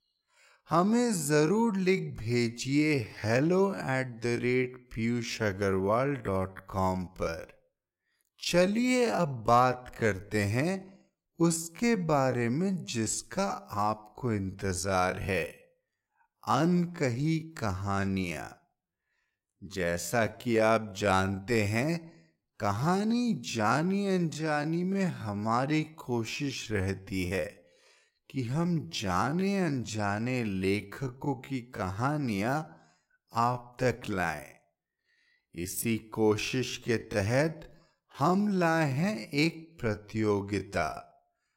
हमें जरूर लिख भेजिए hello at the rate Piyush Agarwal dot com पर चलिए अब बात करते हैं उसके बारे में जिसका आपको इंतजार है अनकही कहानियां जैसा कि आप जानते हैं कहानी जानी अनजानी में हमारी कोशिश रहती है कि हम जाने अनजाने लेखकों की कहानियां आप तक लाएं इसी कोशिश के तहत हम लाए हैं एक प्रतियोगिता